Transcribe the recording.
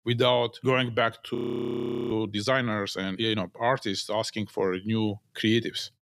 Without going back to designers and you know artists asking for new creatives,